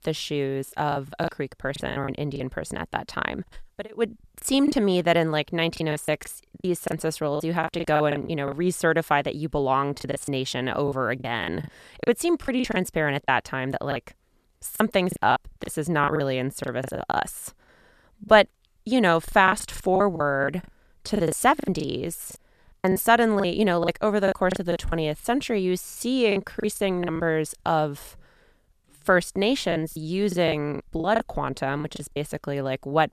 the shoes of a creek person or an Indian person at that time, but it would seem to me that in like 1906 these census rolls you have to go and, you know, recertify that you belong to this nation over again. It would seem pretty transparent at that time that like something's up. This is not really in service of us. But, you know, fast forward to the 70s and suddenly, you know, like over the course of the 20th century, you see increasing numbers of First Nations using blood quantum, which is basically like what